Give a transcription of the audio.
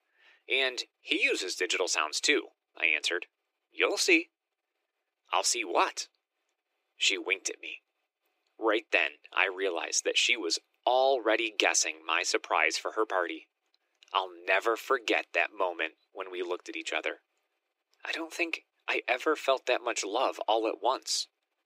and he uses digital sounds too i answered you'll see i'll see what she winked at me Right then, I realized that she was already guessing my surprise for her party. I'll never forget that moment when we looked at each other. I don't think I ever felt that much love all at once.